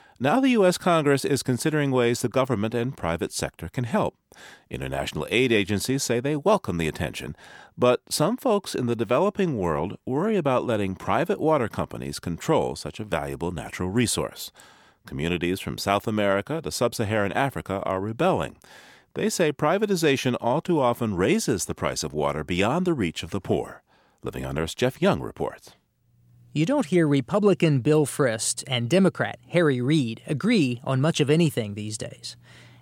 Now the U.S. Congress is considering ways the government and private sector can help. International aid agencies say they welcome the attention, but some folks in the developing world worry about letting private water companies control such a valuable natural resource. Communities from South America to Sub-Saharan Africa are rebelling. They say privatization all too often raises the price of water beyond the reach of the poor. Living on Earth's Jeff Young reports. You don't hear Republican Bill Frist and Democrat Harry Reid agree on much of anything these days.